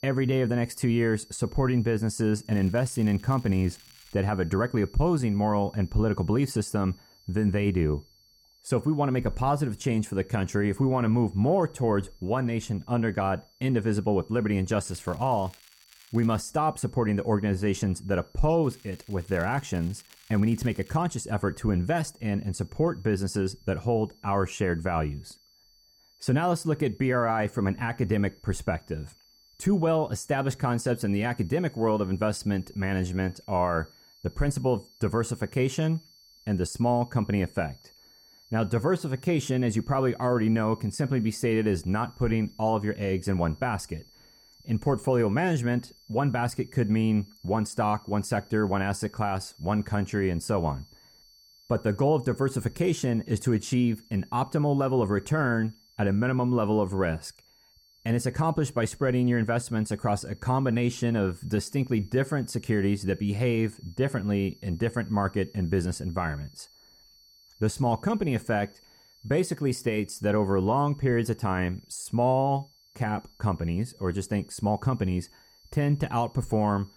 Every day of the next two years, supporting businesses and investing in companies that have a directly opposing moral and political belief system than they do. So if we want to make a positive change for the country, if we want to move more towards one nation under God, indivisible with liberty and justice for all, we must stop supporting the organizations that oppose it with their actions. And we need to make a conscious effort to invest in and support businesses that hold our shared values. So now let's look at BRI from an academic perspective. Two well established concepts in the academic world of investment management are the principle of diversification and the small company effect. Now diversification, as you probably already know, can simply be stated as not putting all of your eggs in one basket. In portfolio management, one basket could mean one stock, one sector, one asset class, one country, and so on. But the goal of diversification is to achieve an optimal level of return at a minimum level of risk. And it's accomplished by spreading your investments across a combination of distinctly different securities that behave differently in different market and business environments. The small company effect basically states that over long periods of time, small cap companies, or just think small companies, tend to outperform